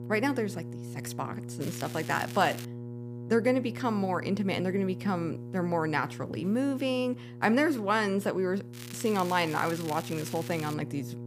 right now there's like these sex bots and stuff like that, but they're going to become more intimate, and they're going to become they're more naturally moving. I mean, there's ones that we were seeing online, and I was watching this whole thing on like these